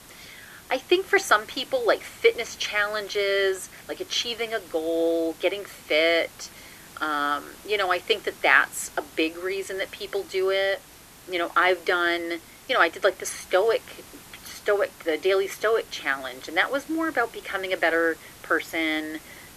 I think for some people, like fitness challenges, like achieving a goal, getting fit, um, you know, I think that that's a big reason that people do it. You know, I've done, you know, I did like the Stoic, Stoic, the Daily Stoic challenge, and that was more about becoming a better person.